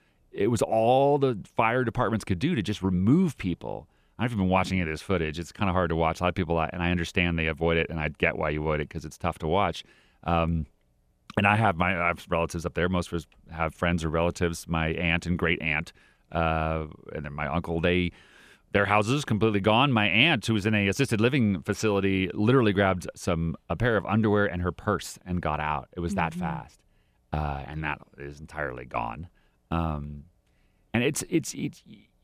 it was all the fire departments could do to just remove people i've been watching any of this footage it's kind of hard to watch a lot of people and i understand they avoid it and i get why you would it because it's tough to watch um, and i have my i have relatives up there most of us have friends or relatives my aunt and great aunt uh, and then my uncle, they their houses completely gone. My aunt, who was in a assisted living facility, literally grabbed some a pair of underwear and her purse and got out. It was mm-hmm. that fast. Uh, and that is entirely gone. Um, and it's, it's